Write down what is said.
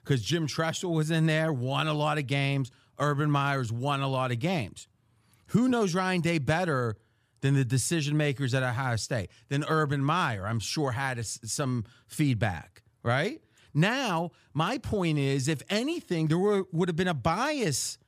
Jim Treshall was in there, won a lot of games, Urban Myers won a lot of games who knows ryan day better than the decision makers at ohio state than urban meyer i'm sure had a, some feedback right now my point is if anything there were, would have been a bias